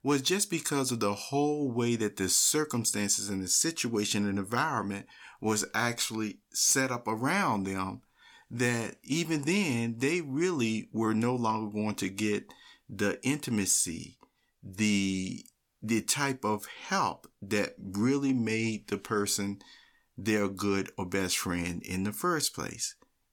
was just because of the whole way that the circumstances and the situation and environment was actually set up around them that even then they really were no longer going to get the intimacy, the the type of help that really made the person their good or best friend in the first place.